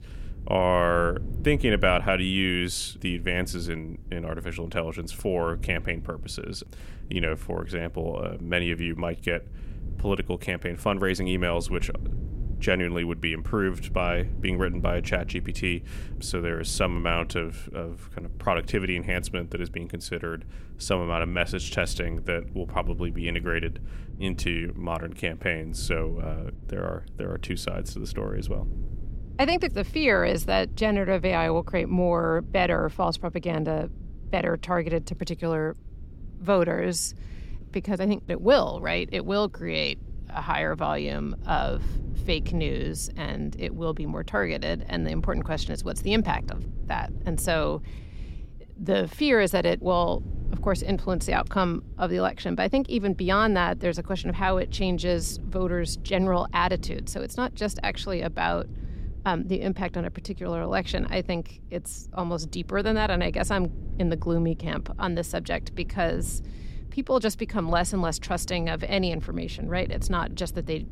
are thinking about how to use the advances in, in artificial intelligence for campaign purposes you know for example uh, many of you might get political campaign fundraising emails which genuinely would be improved by being written by a chat GPT. So there is some amount of, of kind of productivity enhancement that is being considered some amount of message testing that will probably be integrated into modern campaigns. So uh, there are there are two sides to the story as well. I think that the fear is that generative AI will create more better false propaganda, better targeted to particular voters, because I think it will, right, it will create a higher volume of fake news and it will be more targeted and the important question is what's the impact of that and so the fear is that it will of course influence the outcome of the election but i think even beyond that there's a question of how it changes voters general attitude so it's not just actually about um, the impact on a particular election i think it's almost deeper than that and i guess i'm in the gloomy camp on this subject because people just become less and less trusting of any information right it's not just that they